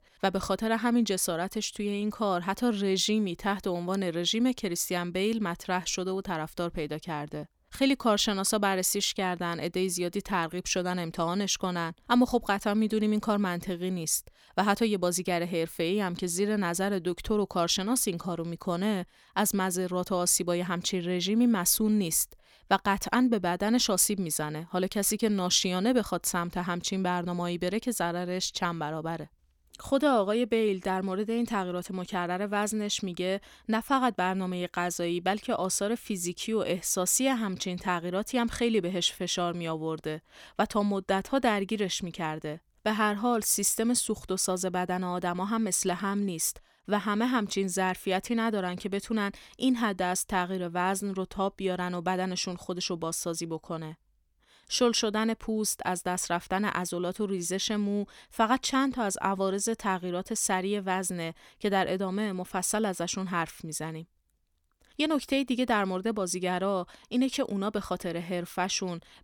و به خاطر همین جسارتش توی این کار حتی رژیمی تحت عنوان رژیم کریستیان بیل مطرح شده و طرفدار پیدا کرده. خیلی کارشناسا بررسیش کردن ایده زیادی ترغیب شدن امتحانش کنن اما خب قطعا میدونیم این کار منطقی نیست و حتی یه بازیگر حرفه‌ای هم که زیر نظر دکتر و کارشناس این کارو میکنه از مضرات و آسیبای همچین رژیمی مسئول نیست و قطعا به بدنش آسیب میزنه حالا کسی که ناشیانه بخواد سمت همچین برنامه‌ای بره که ضررش چند برابره خود آقای بیل در مورد این تغییرات مکرر وزنش میگه نه فقط برنامه غذایی بلکه آثار فیزیکی و احساسی همچین تغییراتی هم خیلی بهش فشار می آورده و تا مدتها درگیرش میکرده به هر حال سیستم سوخت و ساز بدن آدما هم مثل هم نیست و همه همچین ظرفیتی ندارن که بتونن این حد از تغییر وزن رو تاب بیارن و بدنشون خودش رو بازسازی بکنه. شل شدن پوست از دست رفتن عضلات و ریزش مو فقط چند تا از عوارض تغییرات سریع وزنه که در ادامه مفصل ازشون حرف میزنیم. یه نکته دیگه در مورد بازیگرا اینه که اونا به خاطر حرفهشون